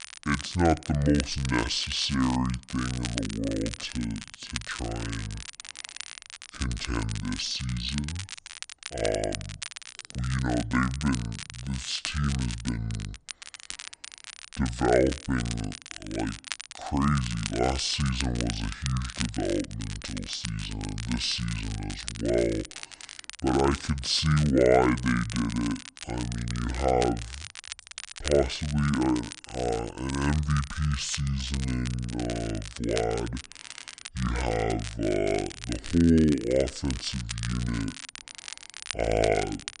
it's not the most necessary thing in the world to to try and contend this season. Um, you know they've been this team has been developing like crazy. Last season was a huge developmental season, and this season as well. But I could see why they did it. I mean, you have possibly an, uh, an MVP season in uh, Vlad. You have uh, the whole offensive unit uh,